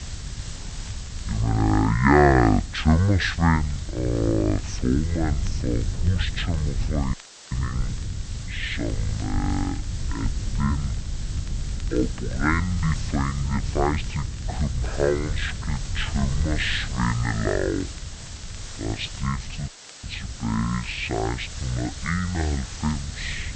Jamen jeg er tømmersvend Og formand for Hustømmerforeningen Som øh, er den Oprindelige forening Det er faktisk Det københavnske Tømmer Der er stiftet tilbage I 1691